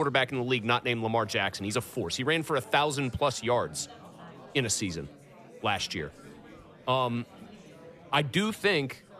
in the league, not named Lamar Jackson. He's a force. He ran for a thousand plus yards in a season last year. Um, I do think